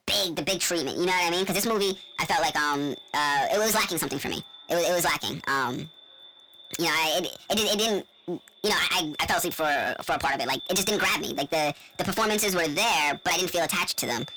big the big treatment. You know what I mean? Cuz this movie I felt like um uh it, it was lacking something for me. It was it was lacking. Um you know, I it it, it didn't you know, I, I I fell asleep for for a part of it. Like it just didn't grab me. Like the the performances were there, but I didn't feel attached to them.